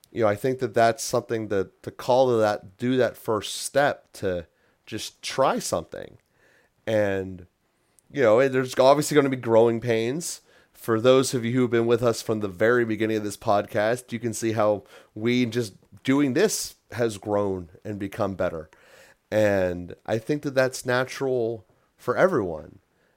you know, I think that that's something that to call to that, do that first step to just try something. And, you know, there's obviously going to be growing pains for those of you who've been with us from the very beginning of this podcast. You can see how we just doing this has grown and become better. And I think that that's natural for everyone.